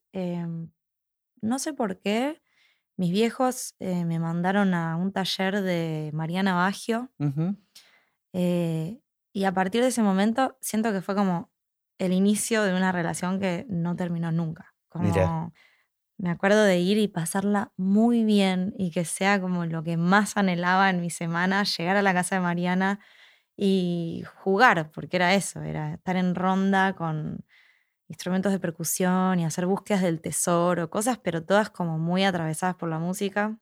eh, no sé por qué. Mis viejos eh, me mandaron a un taller de Mariana Baggio uh-huh. eh, y a partir de ese momento siento que fue como el inicio de una relación que no terminó nunca. Como Mira. me acuerdo de ir y pasarla muy bien y que sea como lo que más anhelaba en mi semana llegar a la casa de Mariana y jugar porque era eso, era estar en ronda con instrumentos de percusión y hacer búsquedas del tesoro cosas pero todas como muy atravesadas por la música